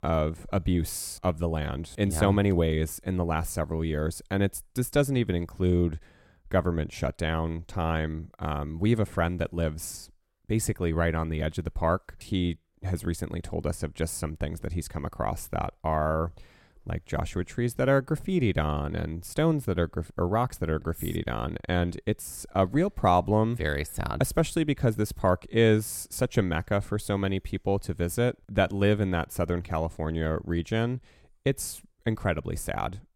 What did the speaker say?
of abuse of the land in yeah. so many ways in the last several years. And it's this doesn't even include Government shutdown time. Um, we have a friend that lives basically right on the edge of the park. He has recently told us of just some things that he's come across that are like Joshua trees that are graffitied on and stones that are graf- or rocks that are graffitied on. And it's a real problem. Very sad. Especially because this park is such a mecca for so many people to visit that live in that Southern California region. It's Incredibly sad.